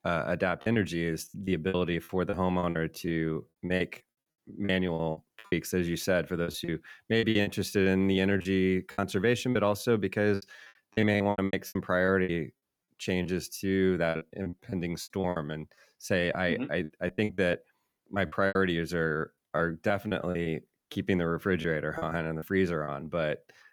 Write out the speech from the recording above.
uh, Adapt Energy is the ability for the homeowner to make manual tweaks, as you said, for those who may be interested in the energy conservation, but also because they may want to make some priority. Changes to that impending storm, and say, mm-hmm. I I, think that my priorities are are definitely keeping the refrigerator on and the freezer on, but